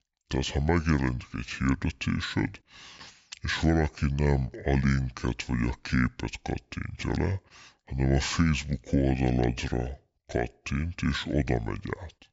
Tehát ha megjelenik egy hirdetésed, és valaki nem a linket vagy a képet kattintja le, hanem a Facebook oldaladra kattint, és oda megy át.